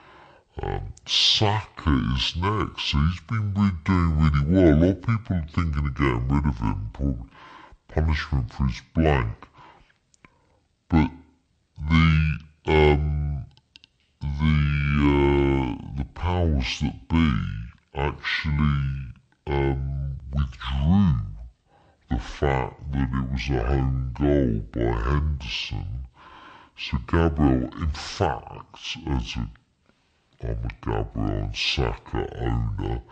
Saka is next, so he's been re- doing really well. A lot of people are thinking of getting rid of him, probably punishment for his blank. But the um, the uh, the powers that be actually um, withdrew the fact that it was a home goal by Henderson. So Gabriel, in fact, as a I'm a Gabriel and Saka owner.